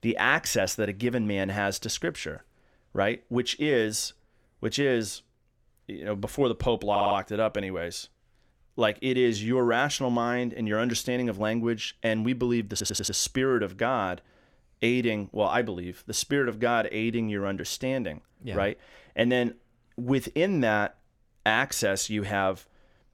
the access that a given man has to scripture right which is which is you know before the pope locked it up anyways like it is your rational mind and your understanding of language and we believe the spirit of god Aiding, well, I believe the Spirit of God aiding your understanding, yeah. right? And then within that access, you have,